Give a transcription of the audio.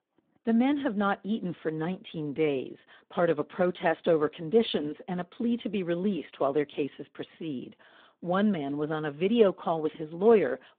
The men have not eaten for 19 days, part of a protest over conditions and a plea to be released while their cases proceed. One man was on a video call with his lawyer